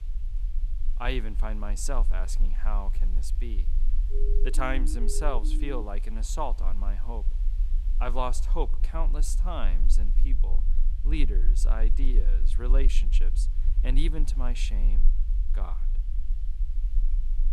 I even find myself asking, How can this be? The times themselves feel like an assault on my hope. I've lost hope countless times in people, leaders, ideas, relationships, and even to my shame, God.